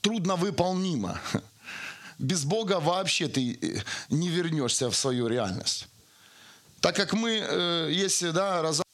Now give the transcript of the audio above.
трудно выполнимо. Без Бога вообще ты не вернешься в свою реальность. Так как мы, если да,